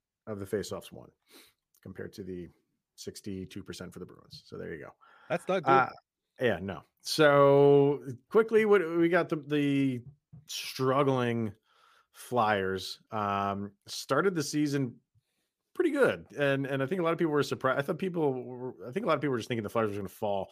of the faceoffs won compared to the sixty-two percent for the Bruins. So there you go. That's not good. Uh, yeah, no. So quickly, what we got the the struggling. Flyers um, started the season pretty good, and and I think a lot of people were surprised. I thought people were, I think a lot of people were just thinking the Flyers were going to fall